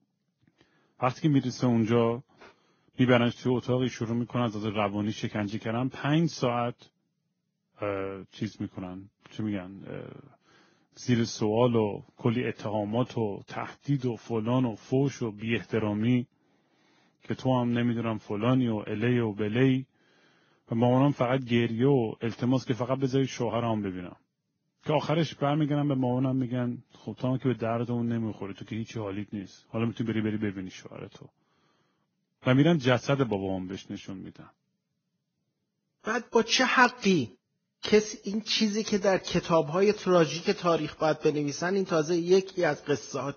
وقتی که میرسه اونجا میبرنش توی اتاقی شروع میکنه از روانی شکنجه کردن پنج ساعت چیز میکنن چه میگن زیر سوال و کلی اتهامات و تهدید و فلان و فوش و بی احترامی که تو هم نمیدونم فلانی و الی و بلی و ما فقط گریه و التماس که فقط بذاری شوهر هم ببینم که آخرش برمیگردن به مامانم میگن خب تا هم که به درد اون نمیخوری تو که هیچی حالیت نیست حالا میتونی بری بری ببینی شوهرتو. و میرن جسد بابام هم نشون میدن بعد با چه حقی این چیزی که در کتاب های تراجیک تاریخ باید بنویسن این تازه یکی از قصه ها